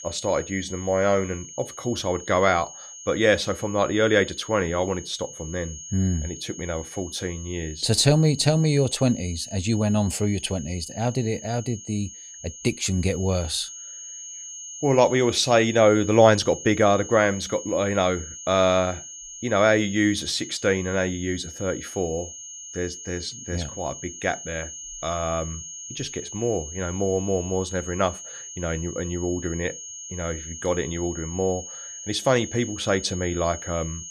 I started using them my own. And of course, I would go out. But, yeah, so from like the early age of 20, I wanted to stop from then. Hmm. And it took me, another you know, 14 years. So, tell me, tell me your 20s as you went on through your 20s. How did it, how did the addiction get worse? Well, like we always say, you know, the lines got bigger, the grams got, you know, uh, you know, how you use a 16 and how you use a 34, there's there's there's yeah. quite a big gap there. Um, it just gets more, you know, more and more and more is never enough, you know, and you're, and you're ordering it, you know, if you've got it and you're ordering more. And it's funny, people say to me, like, um,